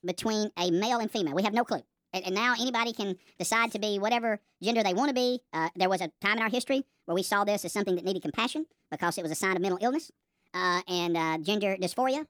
between a male and female. We have no clue. And, and now anybody can decide to be whatever gender they want to be. Uh, there was a time in our history where we saw this as something that needed compassion because it was a sign of mental illness. Uh, and uh, gender dysphoria.